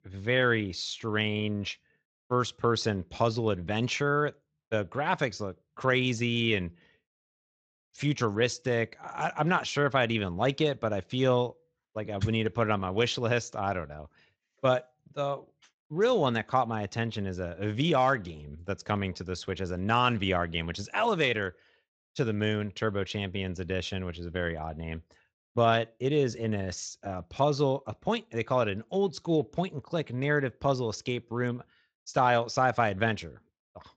very strange first person puzzle adventure. The graphics look crazy and. Futuristic. I, I'm not sure if I'd even like it, but I feel like we need to put it on my wish list. I don't know. But the real one that caught my attention is a, a VR game that's coming to the Switch as a non VR game, which is Elevator to the Moon Turbo Champions Edition, which is a very odd name. But it is in a, a puzzle, a point, they call it an old school point and click narrative puzzle escape room style sci fi adventure.